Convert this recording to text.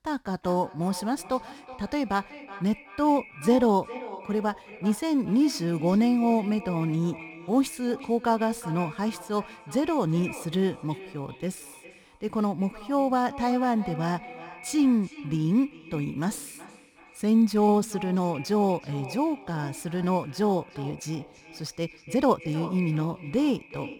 たかと申しますと、例えばネットゼロこれは2025年をめどに温室効果ガスの排出をゼロにする目標です。で、この目標は台湾ではチンリンと言います。洗浄するの上、ジョーカーするの上という字、そしてゼロという意味のイと